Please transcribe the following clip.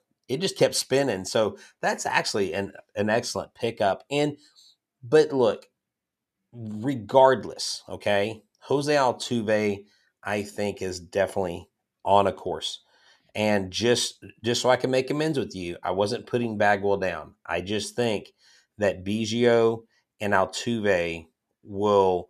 it just kept spinning. So that's actually an, an excellent pickup. And but look, regardless, okay, Jose Altuve, I think, is definitely on a course. And just, just so I can make amends with you, I wasn't putting Bagwell down. I just think that Biggio and Altuve will,